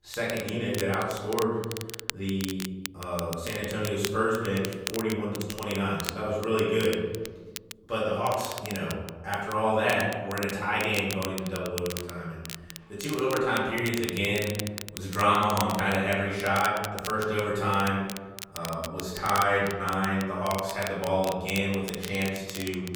second unit that outscored the uh, San Antonio Spurs bench 41 to 29. So that was really good. But the Hawks, you know, after all that, were in a tie game going into double overtime. And the two overtime periods, again, was drama on kind of every shot. The first overtime uh, was tied nine. The Hawks had the ball again with a chance to